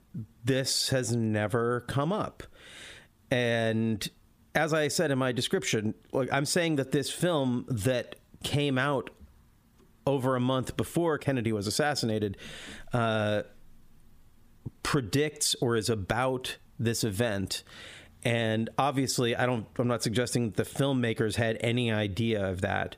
this has never come up. And as I said in my description, I'm saying that this film that came out. Over a month before Kennedy was assassinated uh, predicts or is about this event. and obviously I don't I'm not suggesting that the filmmakers had any idea of that.